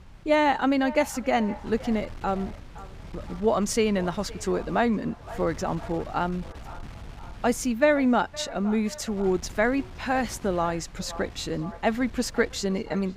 yeah i mean i guess again looking at um what i'm seeing in the hospital at the moment for example um I see very much a move towards very personalised prescription. Every prescription, I mean, the,